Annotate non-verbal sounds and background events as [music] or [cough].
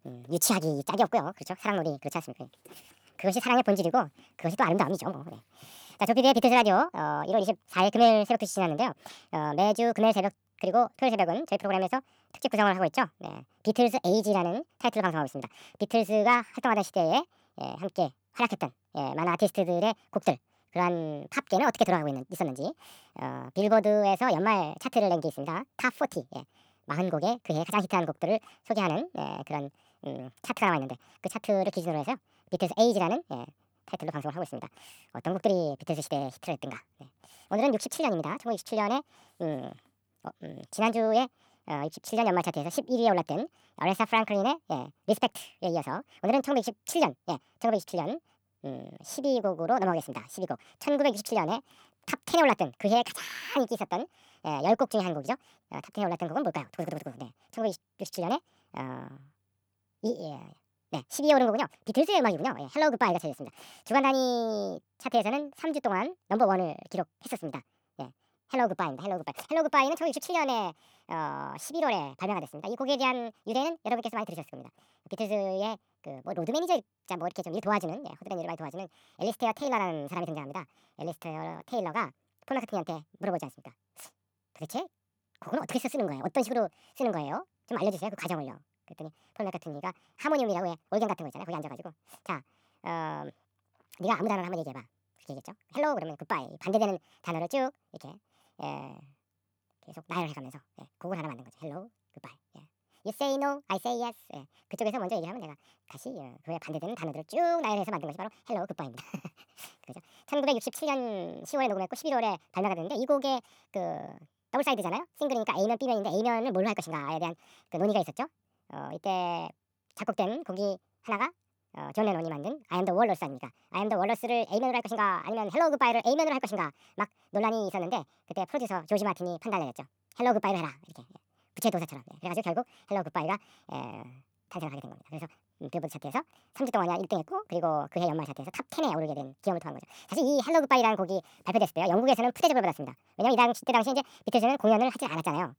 유치하기 짝이 없고요 그렇죠 사랑 놀이 그렇지 않습니까 그것이 사랑의 본질이고, 그것이 또 아름다움이죠, 뭐, 네. 자, 조피디의 비틀스 라디오, 어, 1월 24일 금요일 새벽 2시 지났는데요. 어, 매주 금요일 새벽, 그리고 토요일 새벽은 저희 프로그램에서 특집 구성을 하고 있죠. 네. 비틀스 에이지라는 타이틀로 방송하고 있습니다. 비틀스가 활동하던 시대에, 예, 함께 활약했던, 예, 만화 아티스트들의 곡들, 그러한 팝계는 어떻게 돌아가고 있는 있었는지 어 빌보드에서 연말 차트를 낸게 있습니다 탑40예 40곡의 그해 가장 히트한 곡들을 소개하는 예, 그런 음 차트가 나와 있는데 그 차트를 기준으로 해서요 비틀스 에이지라는 예. 타이틀로 방송을 하고 있습니다 어떤 곡들이 비틀스 시대에 히트를 했던가. 오늘은 67년입니다. 1967년에 음어음 어, 음, 지난주에 어 67년 연말 차트에서 11위에 올랐던 어레사 프랭클린의 예. 리스펙트 에 이어서 오늘은 1967년 예. 1967년 음 12곡으로 넘어가겠습니다. 12곡. 1967년에 탑 10에 올랐던 그 해에 가장 인기 있었던 예, 10곡 중에 한 곡이죠. 어, 탑 10에 올랐던 곡은 뭘까요? 두구두구두구두구. 두구, 두구, 두구, 네, 1967년에 어... 예, 예. 네1 2에 오른 곡은요. 비틀스의 음악이군요. 헬로우 굿 바이가 차지했습니다. 주간 단위 차트에서는 3주 동안 넘버 원을 기록했었습니다. 헬로우 굿 바이입니다. 헬로우 굿 바이. 헬로우 바이는 1967년에 어~ 1일월에발명가 됐습니다. 이 곡에 대한 유래는 여러분께서 많이 들으셨을 겁니다. 비틀즈의 그~ 뭐 로드 매니저이자 뭐 이렇게 좀일 도와주는 예허드 일을 많이 도와주는 엘리스테어 테일러라는 사람이 등장합니다. 엘리스테어 테일러가 폴마카트니한테 물어보지 않습니까? 도대체 그거는 어떻게 써 쓰는 거예요? 어떤 식으로 쓰는 거예요? 좀 알려주세요. 그 과정을요. 그랬더니 폴메카투니가 하모니움이라고 왜 올갱 같은 거 있잖아요. 거기 앉아가지고 자, 어, 네가 아무 단어를 한번 얘기해봐. 그렇게 얘기했죠. 헬로우 그러면 굿바이. 반대되는 단어를 쭉 이렇게 예, 계속 나열을 해가면서 예, 곡을 하나 만든 거죠. 헬로우, 굿바이. 예. You say no, I say yes. 예, 그쪽에서 먼저 얘기를 하면 내가 다시 그에 반대되는 단어들을 쭉 나열해서 만든 것이 바로 헬로우 급파입니다. [laughs] 그죠 1967년 10월에 녹음했고 11월에 발매가 됐는데이 곡의 그 더블 사이드잖아요. 싱글이니까 A면 B면인데 A면을 뭘로 할 것인가에 대한 그 논의가 있었죠. 어, 이때 작곡된 곡이 하나가 어, 존 레논이 만든 I am the Walrus 아닙니까? 아이엠더 월러스를 A면으로 할 것인가, 아니면 헬로우 b 바이를 A면으로 할 것인가 막 논란이 있었는데 그때 프로듀서 조지 마틴이 판단을 했죠. 헬로우 b 바이로 해라 이렇게 부채 도사처럼 그래가지고 결국 헬로우 b 바이가 탄생을 하게 된 겁니다. 그래서 빌보드 차트에서 3주 동안이야 일등했고 그리고 그해 연말 사태에서탑 10에 오르게 된 기염을 토한 거죠. 사실 이 Hello goodbye라는 곡이 발표됐을 때요 영국에서는 푸대접을 받았습니다. 왜냐하면 이때 당시 이때 당시 이제 비틀스는 공연을 하질 않았잖아요.